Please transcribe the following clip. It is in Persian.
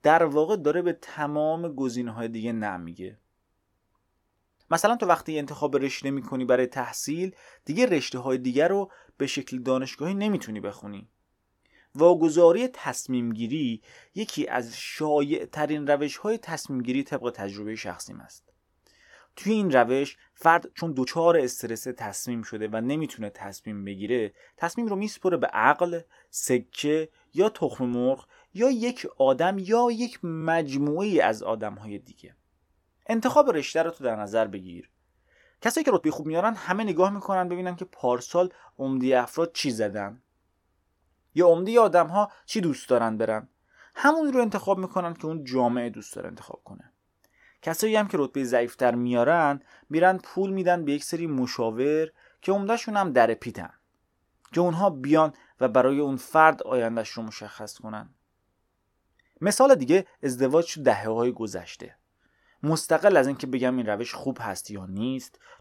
در واقع داره به تمام گزینه های دیگه نمیگه مثلا تو وقتی انتخاب رشته میکنی برای تحصیل دیگه رشته های دیگر رو به شکل دانشگاهی نمیتونی بخونی واگذاری تصمیم گیری یکی از شایع ترین روش های تصمیم گیری طبق تجربه شخصی است. توی این روش فرد چون دوچار استرس تصمیم شده و نمیتونه تصمیم بگیره تصمیم رو میسپره به عقل، سکه یا تخم مرغ یا یک آدم یا یک مجموعه از آدم های دیگه. انتخاب رشته رو تو در نظر بگیر. کسایی که رتبه خوب میارن همه نگاه میکنن ببینن که پارسال عمدی افراد چی زدن یا عمده آدم ها چی دوست دارن برن همون رو انتخاب میکنن که اون جامعه دوست داره انتخاب کنه کسایی هم که رتبه ضعیفتر میارن میرن پول میدن به یک سری مشاور که عمدهشون هم در پیتن که اونها بیان و برای اون فرد آیندهش رو مشخص کنن مثال دیگه ازدواج دهه های گذشته مستقل از اینکه بگم این روش خوب هست یا نیست